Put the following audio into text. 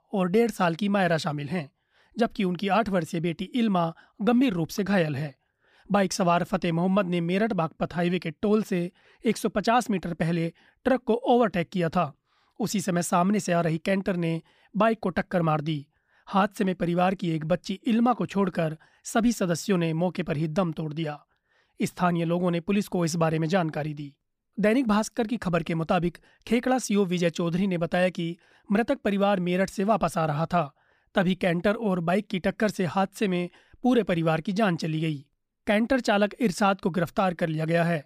मोहम्मद फते ने मेरठ बागपत हाईवे के टोल से 150 मीटर पहले ट्रक को ओवरटेक किया था उसी समय सामने से आ रही कैंटर ने बाइक को टक्कर मार दी हादसे में परिवार की एक बच्ची इल्मा को छोड़कर सभी सदस्यों ने मौके पर ही दम तोड़ दिया स्थानीय लोगों ने पुलिस को इस बारे में जानकारी दी दैनिक भास्कर की खबर के मुताबिक खेकड़ा सीओ विजय चौधरी ने बताया कि मृतक परिवार मेरठ से वापस आ रहा था तभी कैंटर और बाइक की टक्कर से हादसे में पूरे परिवार की जान चली गई कैंटर चालक इर्साद को गिरफ्तार कर लिया गया है